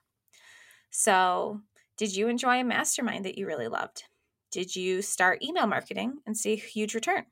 So, did you enjoy a mastermind that you really loved? Did you start email marketing and see a huge return?